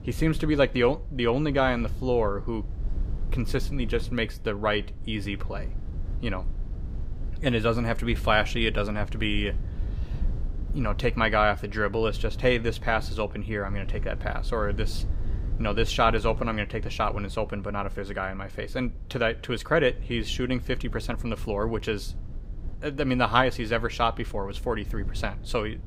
he seems to be like the o- the only guy on the floor who consistently just makes the right easy play. You know, and it doesn't have to be flashy. It doesn't have to be. You know, take my guy off the dribble. It's just, hey, this pass is open here. I'm going to take that pass, or this, you know, this shot is open. I'm going to take the shot when it's open, but not if there's a guy in my face. And to that, to his credit, he's shooting 50% from the floor, which is, I mean, the highest he's ever shot before was 43%. So